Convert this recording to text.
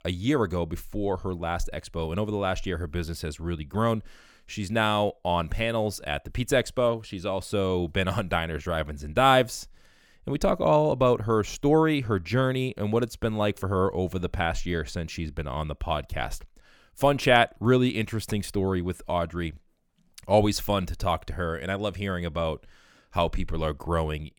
a year ago before her last expo, and over the last year, her business has really grown. She's now on panels at the Pizza Expo. She's also been on diners, drive ins, and dives. And we talk all about her story, her journey, and what it's been like for her over the past year since she's been on the podcast. Fun chat, really interesting story with Audrey. Always fun to talk to her. And I love hearing about. How people are growing